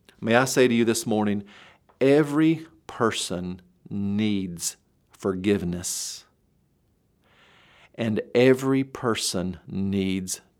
may I say to you this morning every person needs forgiveness, and every person needs